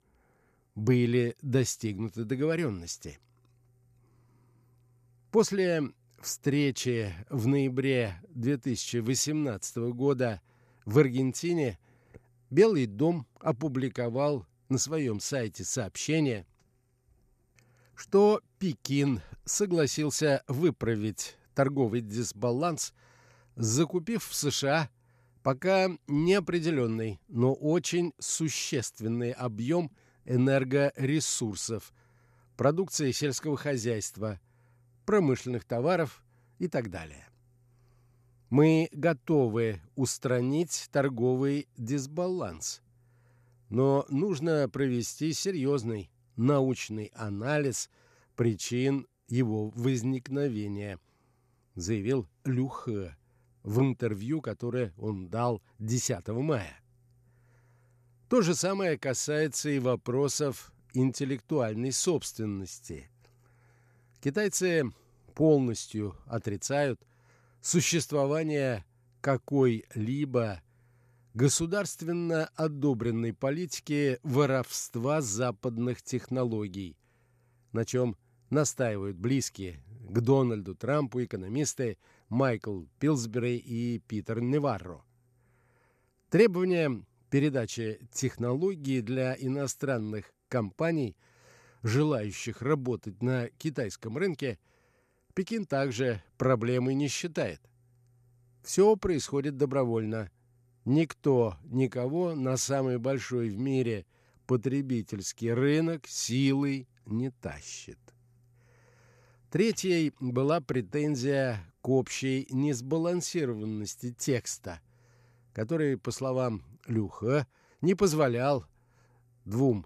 были достигнуты договоренности. После встречи в ноябре 2018 года в Аргентине Белый дом опубликовал на своем сайте сообщение, что Пекин согласился выправить торговый дисбаланс, закупив в США пока неопределенный, но очень существенный объем энергоресурсов, продукции сельского хозяйства, промышленных товаров и так далее. Мы готовы устранить торговый дисбаланс, но нужно провести серьезный научный анализ причин его возникновения, заявил Люха в интервью, которое он дал 10 мая. То же самое касается и вопросов интеллектуальной собственности. Китайцы полностью отрицают существование какой-либо государственно одобренной политики воровства западных технологий, на чем настаивают близкие к Дональду Трампу экономисты, Майкл Пилсберри и Питер Неварро. Требования передачи технологии для иностранных компаний, желающих работать на китайском рынке, Пекин также проблемой не считает. Все происходит добровольно. Никто никого на самый большой в мире потребительский рынок силой не тащит. Третьей была претензия к к общей несбалансированности текста, который, по словам Люха, не позволял двум